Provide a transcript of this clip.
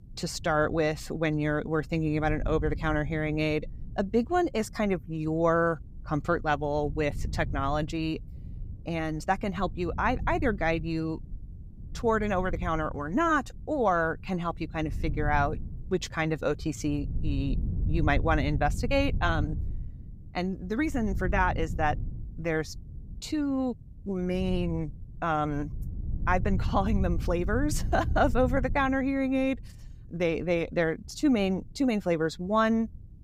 to start with when you're we're thinking about an over-the-counter hearing aid a big one is kind of your Comfort level with technology, and that can help you I, either guide you toward an over-the-counter or not, or can help you kind of figure out which kind of OTC you might want to investigate. Um, and the reason for that is that there's two main—I've um, been calling them flavors of over-the-counter hearing aid. They—they there's two main two main flavors. One.